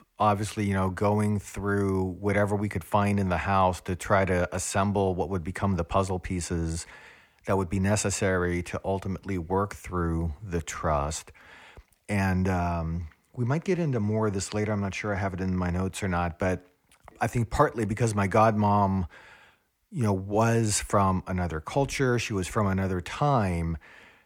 obviously, you know, going through whatever we could find in the house to try to assemble what would become the puzzle pieces that would be necessary to ultimately work through the trust. And um, we might get into more of this later. I'm not sure I have it in my notes or not, but I think partly because my godmom, you know, was from another culture, she was from another time.